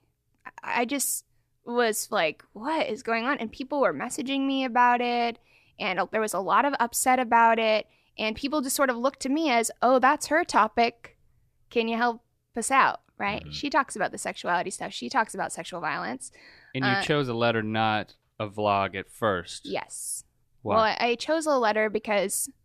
i just was like what is going on and people were messaging me about it and there was a lot of upset about it and people just sort of looked to me as oh that's her topic can you help us out right mm-hmm. she talks about the sexuality stuff she talks about sexual violence and you uh, chose a letter not a vlog at first yes what? Well, I chose a letter because